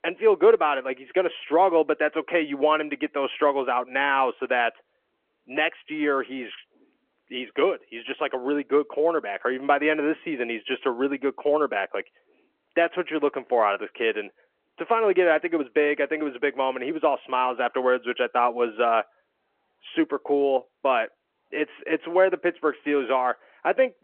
and feel good about it. Like he's going to struggle, but that's okay. You want him to get those struggles out now, so that next year he's he's good. He's just like a really good cornerback, or even by the end of this season, he's just a really good cornerback. Like that's what you're looking for out of this kid. And to finally get it, I think it was big. I think it was a big moment. He was all smiles afterwards, which I thought was uh, super cool. But it's It's where the Pittsburgh Steelers are. I think